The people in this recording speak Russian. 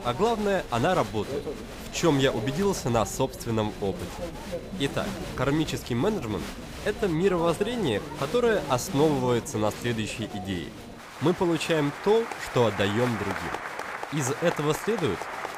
а главное, она работает, в чем я убедился на собственном опыте. Итак, кармический менеджмент ⁇ это мировоззрение, которое основывается на следующей идее. Мы получаем то, что отдаем другим. Из этого следует,